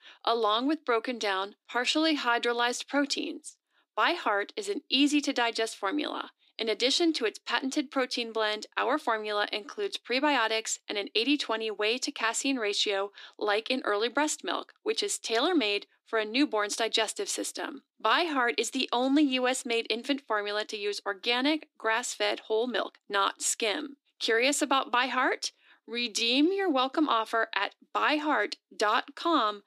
along with broken down, partially hydrolyzed proteins. By Heart is an easy to digest formula. In addition to its patented protein blend, our formula includes prebiotics and an 80 20 whey to casein ratio, like in early breast milk, which is tailor made for a newborn's digestive system. By Heart is the only US made infant formula to use organic, grass fed whole milk, not skim. Curious about ByHeart? Redeem your welcome offer at